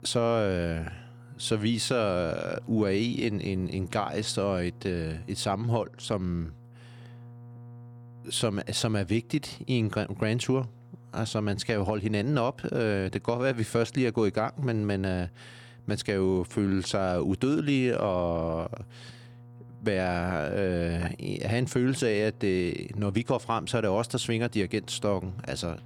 så, øh, så viser UAE en, en, en geist og et, øh, et sammenhold, som, som, som er vigtigt i en Grand Tour. Altså, man skal jo holde hinanden op. Øh, det kan godt være, at vi først lige er gået i gang, men man øh, man skal jo føle sig udødelig og være, øh, have en følelse af, at det, når vi går frem, så er det også der svinger dirigentstokken. De altså,